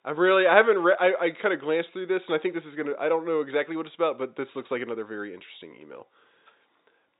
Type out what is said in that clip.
i really, i haven't read, i, I kind of glanced through this and i think this is going to, i don't know exactly what it's about, but this looks like another very interesting email.